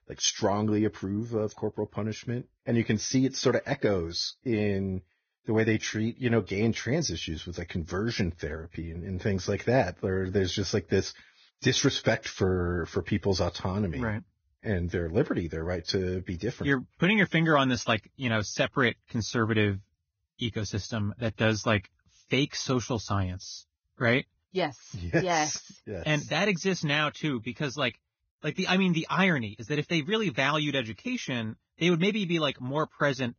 like strongly approve of corporal punishment and you can see it sort of echoes in the way they treat you know gay and trans issues with like conversion therapy and, and things like that or there's just like this disrespect for for people's autonomy right. and their liberty their right to be different you're putting your finger on this like you know separate conservative ecosystem that does like fake social science right Yes. yes yes and that exists now too because like like the i mean the irony is that if they really valued education they would maybe be like more present